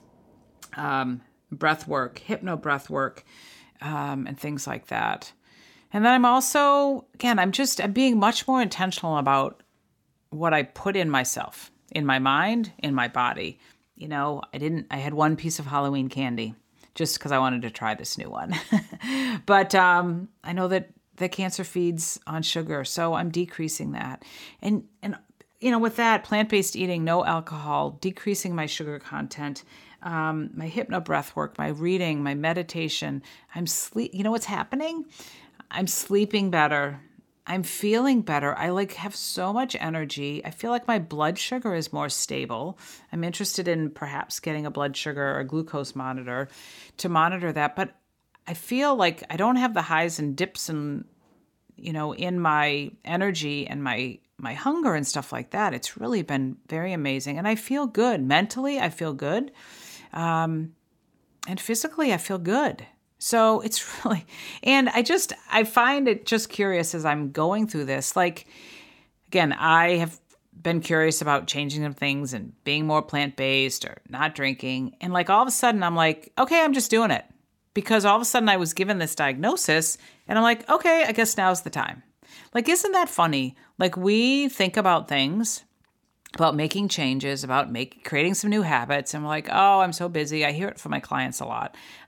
breath work, hypno breath work, um, and things like that. And then I'm also, again, I'm just I'm being much more intentional about what I put in myself, in my mind, in my body. You know, I didn't. I had one piece of Halloween candy just because I wanted to try this new one. But um, I know that the cancer feeds on sugar, so I'm decreasing that. And and you know, with that plant based eating, no alcohol, decreasing my sugar content, um, my hypno breath work, my reading, my meditation. I'm sleep. You know what's happening? I'm sleeping better. I'm feeling better. I like have so much energy. I feel like my blood sugar is more stable. I'm interested in perhaps getting a blood sugar or glucose monitor to monitor that. But I feel like I don't have the highs and dips and you know in my energy and my my hunger and stuff like that. It's really been very amazing, and I feel good mentally. I feel good, um, and physically, I feel good. So it's really, and I just, I find it just curious as I'm going through this. Like, again, I have been curious about changing of things and being more plant based or not drinking. And like, all of a sudden, I'm like, okay, I'm just doing it. Because all of a sudden, I was given this diagnosis and I'm like, okay, I guess now's the time. Like, isn't that funny? Like, we think about things about making changes, about make, creating some new habits. And we like, oh, I'm so busy. I hear it from my clients a lot.